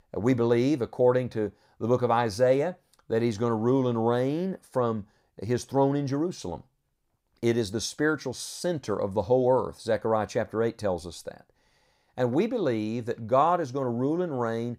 We believe, according to the book of Isaiah, that He's going to rule and reign from his throne in Jerusalem. It is the spiritual center of the whole earth. Zechariah chapter 8 tells us that. And we believe that God is going to rule and reign